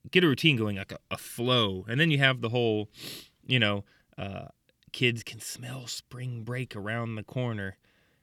get a routine going, like a, a flow. And then you have the whole you know uh, kids can smell spring break around the corner,